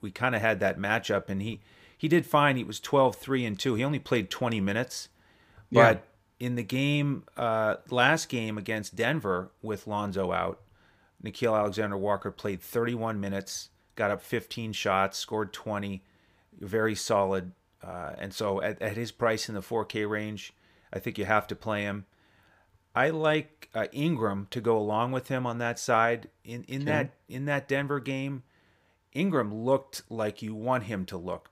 we kind of had that matchup and he, he did fine. He was 12, 3 and 2. He only played 20 minutes. Yeah. But in the game, uh, last game against Denver with Lonzo out, Nikhil Alexander Walker played 31 minutes, got up 15 shots, scored 20, very solid. Uh, and so at, at his price in the 4K range, I think you have to play him. I like uh, Ingram to go along with him on that side in in okay. that in that Denver game. Ingram looked like you want him to look